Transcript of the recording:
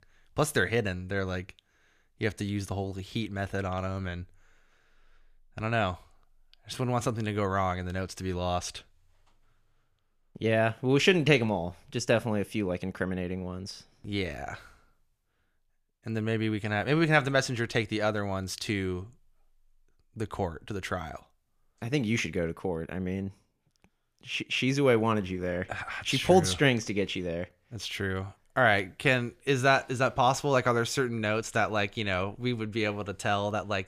Plus they're hidden. They're like you have to use the whole heat method on them and I don't know. I just wouldn't want something to go wrong and the notes to be lost. Yeah. Well we shouldn't take them all. Just definitely a few like incriminating ones. Yeah. And then maybe we can have maybe we can have the messenger take the other ones to the court, to the trial. I think you should go to court. I mean she, she's the way I wanted you there. Uh, she true. pulled strings to get you there. That's true. Alright. Can is that is that possible? Like are there certain notes that like, you know, we would be able to tell that